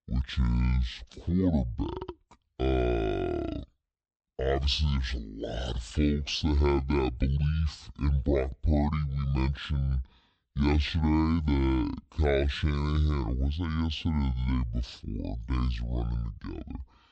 which is quarterback. Uh, obviously, there's a lot of folks that have that belief in Brock Purdy. We mentioned yesterday that Kyle Shanahan, or was that yesterday or the day before? Days are running together.